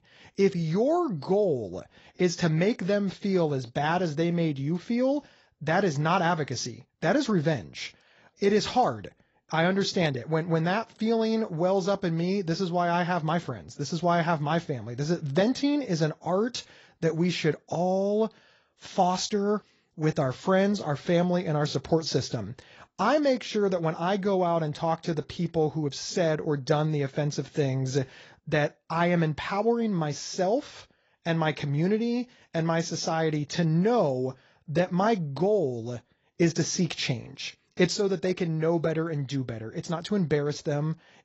If your goal is to make them feel as bad as they made you feel, that is not advocacy, that is revenge. It is hard i understand it when, when that feeling wells up in me this is why i have my friends this is why i have my family this is, venting is an art that we should all foster with our friends our family and our support system i make sure that when i go out and talk to the people who have said or done the offensive things that i am empowering myself and my community and my society to know that my goal is to seek change it's so that they can know better and do better. It's not to embarrass them.